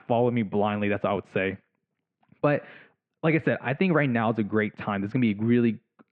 follow me blindly. That's what I would say. But like I said, I think right now is a great time. This is going to be a really